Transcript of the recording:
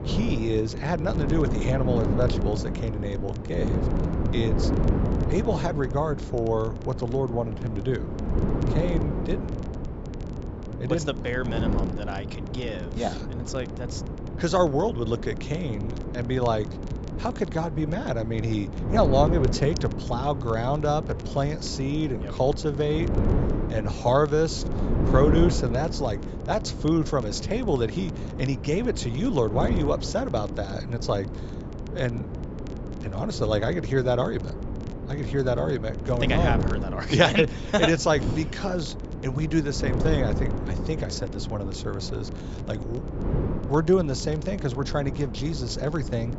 key is it had nothing to do with the animal or the vegetables that Cain and Abel gave. It's Abel had regard for what the Lord wanted him to do. Mm-hmm. Cain didn't. It was the bare minimum that I could give. Yeah. And it's like, that's because our world would look at Cain and be like, How could God be mad? I mean, he you know how long it would take to plow ground up and plant seed and yep. cultivate and, and harvest produce. And that's like that's food from his table that he and he gave it to you, Lord. Why are you upset about that? And it's like, and and honestly, like I could hear that argument. I could hear that argument going. I think I on. have heard that argument. yeah. And it's like because and we do the same thing. I think, I think I said this one of the services, like we're doing the same thing because we're trying to give Jesus everything